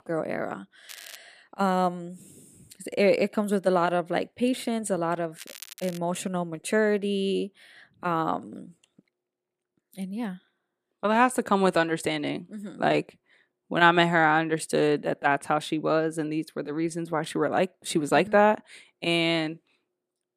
girl era um it, it comes with a lot of like patience, a lot of emotional maturity um and yeah, well, it has to come with understanding mm-hmm. like when I met her I understood that that's how she was and these were the reasons why she were like she was like mm-hmm. that and